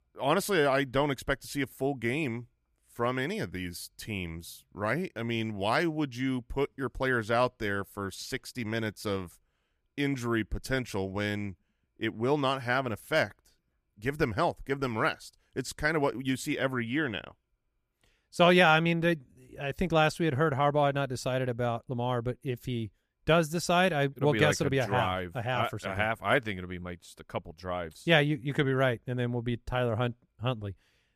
Honestly, I don't expect to see a full game from any of these teams, right? I mean, why would you put your players out there for 60 minutes of injury potential when it will not have an effect? Give them health, give them rest. It's kind of what you see every year now. So, yeah, I mean, they, I think last we had heard Harbaugh had not decided about Lamar, but if he does decide i it'll will guess like it'll be drive. a half a half, or something. a half i think it'll be like just a couple drives yeah you you could be right and then we'll be Tyler Hunt Huntley